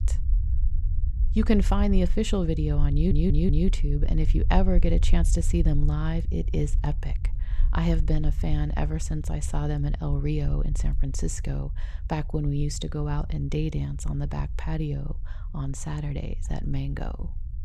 You can find the official video on YouTube and if you ever get a chance to see them live, it is epic. I have been a fan ever since I saw them in El Rio in San Francisco back when we used to go out and day dance on the back patio on Saturdays at Mango.